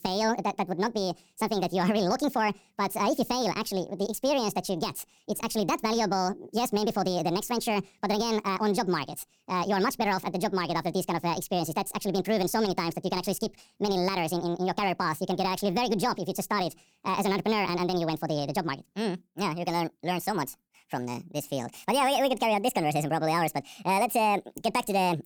fail. that, that would not be something that you are really looking for but uh, if you fail, actually, with the experience that you get, it's actually that valuable. yes, maybe for the, the next venture, but then again, uh, on job markets, uh, you are much better off at the job market after these kind of uh, experiences. that's actually been proven so many times that you can actually skip many ladders in, in, in your career path. you can get actually a very good job if you just started uh, as an entrepreneur and, and then you went for the, the job market. Mm, yeah, you can learn, learn so much. From the, this field. But yeah, we, we could carry out this conversation, probably ours, but uh, let's uh, get back to the